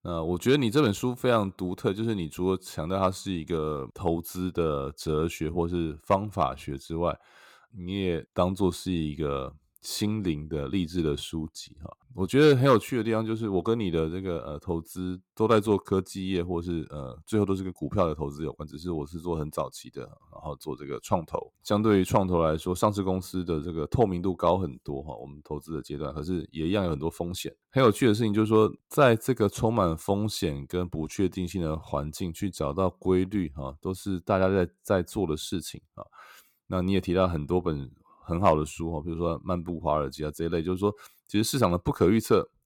那我觉得你这本书非常独特，就是你除了强调它是一个投资的哲学或是方法学之外，你也当做是一个。心灵的励志的书籍哈，我觉得很有趣的地方就是，我跟你的这个呃投资都在做科技业，或是呃最后都是跟股票的投资有关，只是我是做很早期的，然后做这个创投。相对于创投来说，上市公司的这个透明度高很多哈，我们投资的阶段，可是也一样有很多风险。很有趣的事情就是说，在这个充满风险跟不确定性的环境去找到规律哈，都是大家在在做的事情啊。那你也提到很多本。很好的书哈，比如说《漫步华尔街啊》啊这一类，就是说，其实市场的不可预测